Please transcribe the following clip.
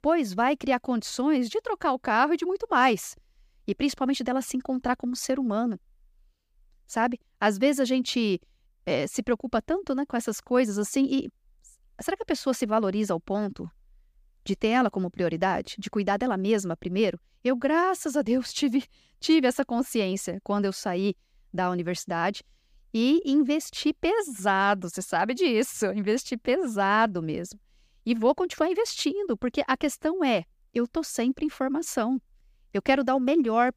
vai criar condições de trocar o carro e de muito mais. E principalmente dela se encontrar como ser humano, sabe? Às vezes a gente. É, se preocupa tanto né, com essas coisas assim, e será que a pessoa se valoriza ao ponto de ter ela como prioridade, de cuidar dela mesma primeiro? Eu, graças a Deus, tive, tive essa consciência quando eu saí da universidade e investi pesado, você sabe disso. Eu investi pesado mesmo. E vou continuar investindo, porque a questão é: eu tô sempre em formação. Eu quero dar o melhor